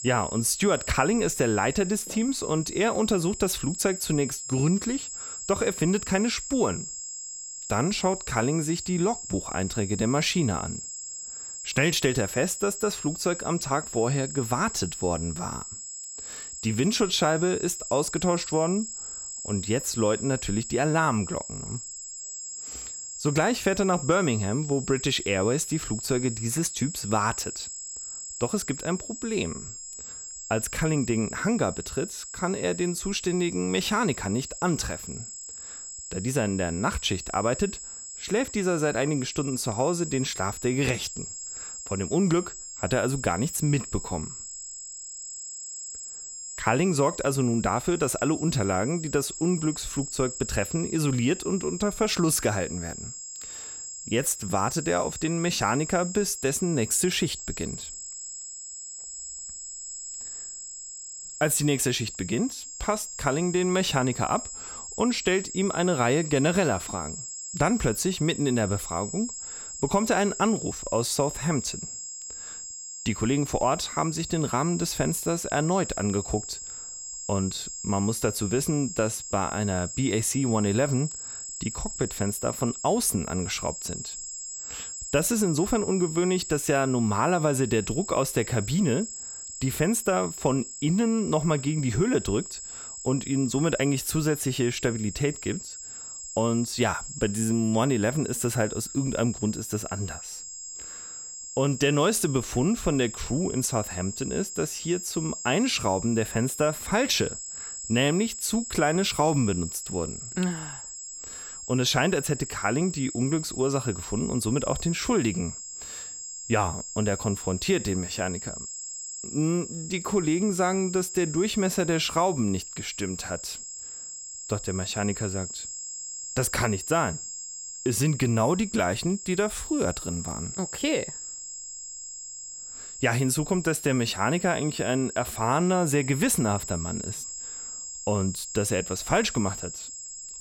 Ja, und Stuart Culling ist der Leiter des Teams und er untersucht das Flugzeug zunächst gründlich, doch er findet keine Spuren. Dann schaut Culling sich die Logbucheinträge der Maschine an. Schnell stellt er fest, dass das Flugzeug am Tag vorher gewartet worden war. Die Windschutzscheibe ist ausgetauscht worden und jetzt läuten natürlich die Alarmglocken. Sogleich fährt er nach Birmingham, wo British Airways die Flugzeuge dieses Typs wartet. Doch es gibt ein Problem. Als Culling den Hangar betritt, kann er den zuständigen Mechaniker nicht antreffen. Da dieser in der Nachtschicht arbeitet, schläft dieser seit einigen Stunden zu Hause den Schlaf der Gerechten. Von dem Unglück hat er also gar nichts mitbekommen. Culling sorgt also nun dafür, dass alle Unterlagen, die das Unglücksflugzeug betreffen, isoliert und unter Verschluss gehalten werden. Jetzt wartet er auf den Mechaniker, bis dessen nächste Schicht beginnt. Als die nächste Schicht beginnt, passt Culling den Mechaniker ab und stellt ihm eine Reihe genereller Fragen. Dann plötzlich, mitten in der Befragung, bekommt er einen Anruf aus Southampton. Die Kollegen vor Ort haben sich den Rahmen des Fensters erneut angeguckt und man muss dazu wissen, dass bei einer BAC 111 die Cockpitfenster von außen angeschraubt sind. Das ist insofern ungewöhnlich, dass ja normalerweise der Druck aus der Kabine die Fenster von innen nochmal gegen die Hülle drückt und ihnen somit eigentlich zusätzliche Stabilität gibt und ja, bei diesem 111 ist das halt aus irgendeinem Grund ist das anders. Und der neueste Befund von der Crew in Southampton ist, dass hier zum Einschrauben der Fenster falsche, nämlich zu kleine Schrauben benutzt wurden. Und es scheint, als hätte Carling die Unglücksursache gefunden und somit auch den Schuldigen. Ja, und er konfrontiert den Mechaniker. Die Kollegen sagen, dass der Durchmesser der Schrauben nicht gestimmt hat. Doch der Mechaniker sagt, das kann nicht sein. Es sind genau die gleichen, die da früher drin waren. Okay. Ja, hinzu kommt, dass der Mechaniker eigentlich ein erfahrener, sehr gewissenhafter Mann ist. Und dass er etwas falsch gemacht hat.